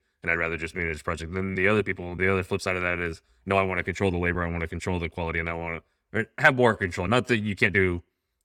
and I'd rather just manage projects. Then the other people, the other flip side of that is, no, I want to control the labor. I want to control the quality, and I want to have more control. not that you can't do,